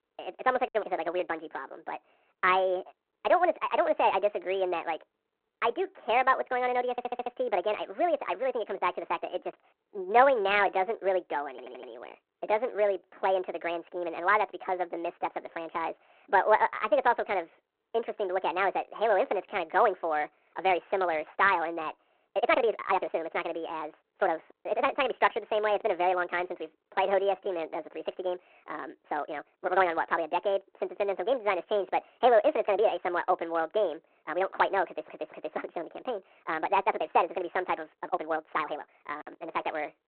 it, it's almost like, like I said, like a weird bungee problem, but I. I don't want to I don't want to say I disagree in that like I do care about what's going on in ODST but again I really th- I really think it comes back to the fact that it just knowing now it doesn't really go anywhere it doesn't really play into the grand scheme and, and a lot of that's because of the missteps of the franchise but what uh, I think it's also kind of interesting to look at now is that Halo Infinite's kind of going for a very similar style in that it, it's not going to be as, I'd have to assume it's not going to be as sort of it's it's not gonna be structured the same way it's been a very long time since we've played HODS team that was a 360 game um, so you know we're, we're going on what probably a decade since it's been then so game design has changed but halo infinite is going to be a somewhat open world game uh, we don't quite know because they still haven't shown the campaign um, but that's that's what they've said is it's going to be some type of of open world style halo um, and the fact that we're